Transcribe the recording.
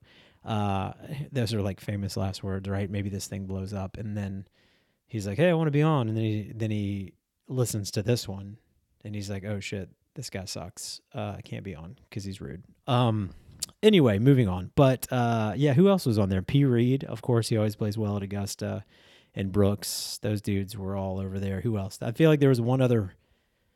those are like famous last words, right? Maybe this thing blows up, and then he's like, "Hey, I want to be on." And then he then he listens to this one, and he's like, "Oh shit, this guy sucks. Uh, I can't be on because he's rude." Um. Anyway, moving on. But uh, yeah, who else was on there? P. Reed, of course. He always plays well at Augusta. And Brooks, those dudes were all over there. Who else? I feel like there was one other,